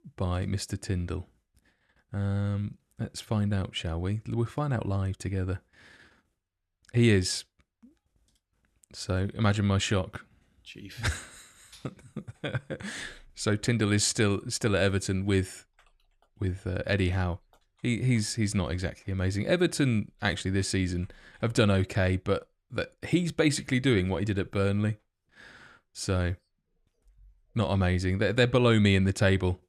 by Mr Tyndall? Um let's find out, shall we? We'll find out live together. He is so imagine my shock, chief. so Tyndall is still still at Everton with with uh, Eddie Howe. He he's he's not exactly amazing. Everton actually this season have done okay, but that he's basically doing what he did at Burnley. So not amazing. They're they below me in the table.